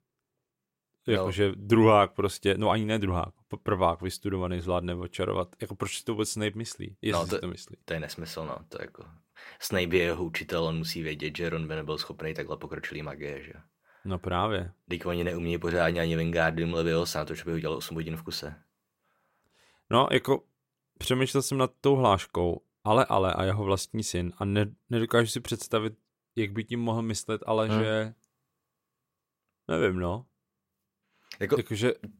Jakože no. druhák prostě, no ani ne druhák, prvák vystudovaný zvládne očarovat. Jako proč si to vůbec Snape myslí? Jestli no, to, si to myslí. To je nesmysl, no. To jako... Snape je jeho učitel, on musí vědět, že Ron by nebyl schopný takhle pokročilý magie, že? No právě. Když oni neumí pořádně ani Wingardium Leviosa, na to, že by udělal ho 8 hodin v kuse. No, jako přemýšlel jsem nad tou hláškou, ale, ale a jeho vlastní syn a nedokážu si představit jak by tím mohl myslet, ale hmm. že nevím, no. Jako, takže...